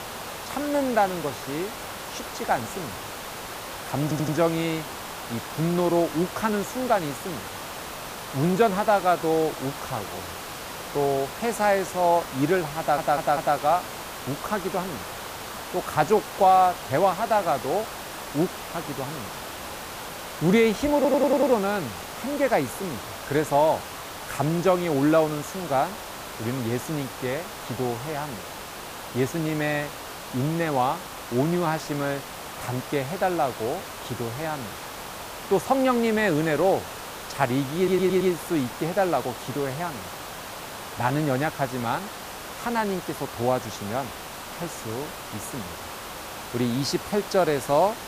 참는다는 것이 쉽지가 않습니다. 감정이 이 분노로 욱하는 순간이 있습니다. 운전하다가도 욱하고 또 회사에서 일을 하다가 욱하기도 합니다. 또 가족과 대화하다가도 욱하기도 합니다. 우리의 힘으로는 한계가 있습니다. 그래서 감정이 올라오는 순간 우리는 예수님께 기도해야 합니다. 예수님의 인내와 온유하심을 담게 해달라고 기도해야 합니다. 또 성령님의 은혜로 잘 이길 수 있게 해달라고 기도해야 합니다. 나는 연약하지만 하나님께서 도와주시면 할수 있습니다. 우리 28절에서